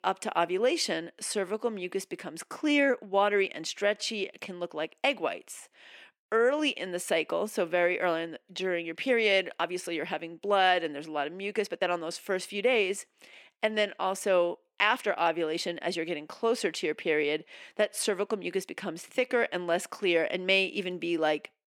up to ovulation, cervical mucus becomes clear, watery, and stretchy, it can look like egg whites. Early in the cycle, so very early in, during your period, obviously you're having blood and there's a lot of mucus, but then on those first few days, and then also after ovulation, as you're getting closer to your period, that cervical mucus becomes thicker and less clear and may even be like